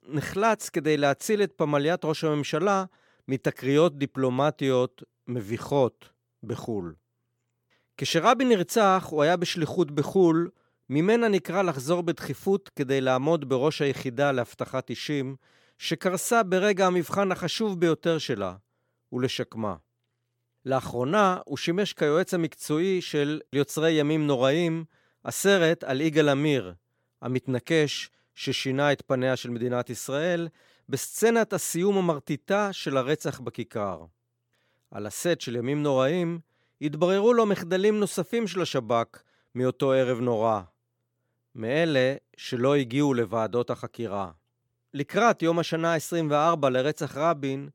נחלץ כדי להציל את פמליית ראש הממשלה מתקריות דיפלומטיות מביכות בחו"ל. כשרבי נרצח הוא היה בשליחות בחו"ל, ממנה נקרא לחזור בדחיפות כדי לעמוד בראש היחידה לאבטחת אישים, שקרסה ברגע המבחן החשוב ביותר שלה, ולשקמה. לאחרונה הוא שימש כיועץ המקצועי של יוצרי ימים נוראים, הסרט על יגאל עמיר. המתנקש ששינה את פניה של מדינת ישראל בסצנת הסיום המרטיטה של הרצח בכיכר. על הסט של ימים נוראים התבררו לו מחדלים נוספים של השבק מאותו ערב נורא, מאלה שלא הגיעו לוועדות החקירה. לקראת יום השנה ה-24 לרצח רבין,